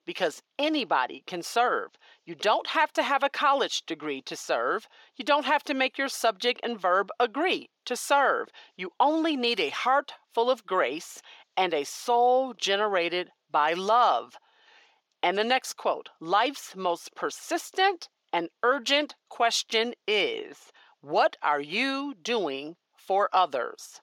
Because anybody can serve. You don't have to have a college degree to serve. You don't have to make your subject and verb agree to serve. You only need a heart full of grace and a soul generated by love. And the next quote life's most persistent and urgent question is what are you doing for others?